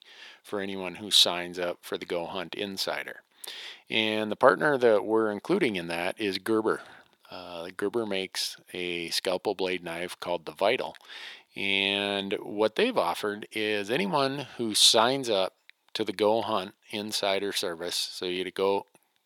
for anyone who signs up for the Go Hunt Insider. And the partner that we're including in that is Gerber. Uh, Gerber makes a scalpel blade knife called the Vital. And what they've offered is anyone who signs up to the Go Hunt Insider service. So you to go